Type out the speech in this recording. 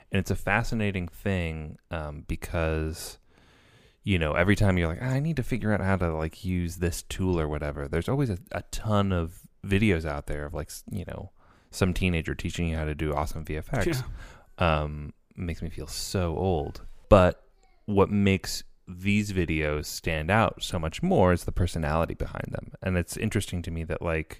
And it's a fascinating thing um, because you know, every time you're like, I need to figure out how to like use this tool or whatever, there's always a, a ton of videos out there of like, you know. Some teenager teaching you how to do awesome VFX yeah. um, makes me feel so old. But what makes these videos stand out so much more is the personality behind them. And it's interesting to me that, like,